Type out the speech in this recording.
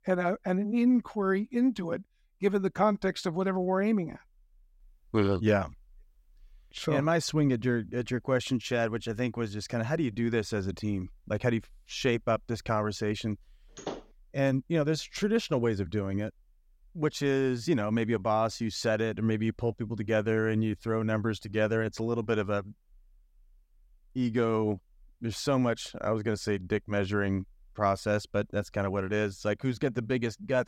and, a, and an inquiry into it given the context of whatever we're aiming at yeah Sure. And my swing at your at your question, Chad, which I think was just kind of how do you do this as a team? Like how do you shape up this conversation? And you know, there's traditional ways of doing it, which is, you know, maybe a boss, you set it or maybe you pull people together and you throw numbers together. It's a little bit of a ego. there's so much, I was gonna say dick measuring process, but that's kind of what it is. It's like who's got the biggest